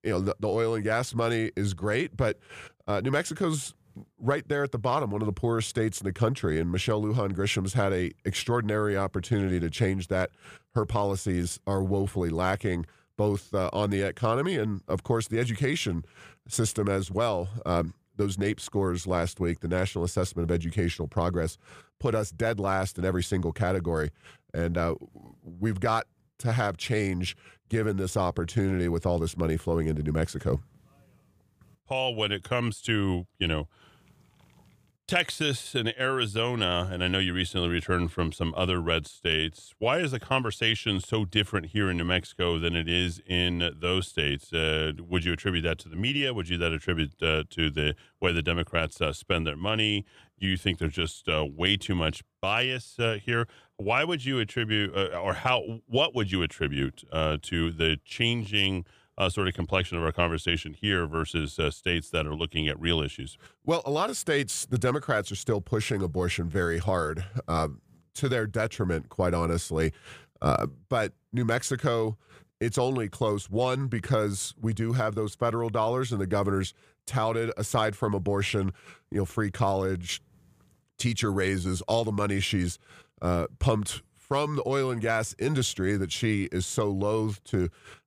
uh, you know, the, the oil and gas money is great, but uh, new mexico's right there at the bottom, one of the poorest states in the country. and michelle lujan grisham's had a extraordinary opportunity to change that. her policies are woefully lacking. Both uh, on the economy and, of course, the education system as well. Um, those NAEP scores last week, the National Assessment of Educational Progress, put us dead last in every single category. And uh, we've got to have change given this opportunity with all this money flowing into New Mexico. Paul, when it comes to, you know, Texas and Arizona, and I know you recently returned from some other red states. Why is the conversation so different here in New Mexico than it is in those states? Uh, would you attribute that to the media? Would you that attribute uh, to the way the Democrats uh, spend their money? Do you think there's just uh, way too much bias uh, here? Why would you attribute, uh, or how, what would you attribute uh, to the changing? Uh, sort of complexion of our conversation here versus uh, states that are looking at real issues? Well, a lot of states, the Democrats are still pushing abortion very hard uh, to their detriment, quite honestly. Uh, but New Mexico, it's only close one because we do have those federal dollars and the governor's touted aside from abortion, you know, free college, teacher raises, all the money she's uh, pumped. From the oil and gas industry, that she is so loath to uh,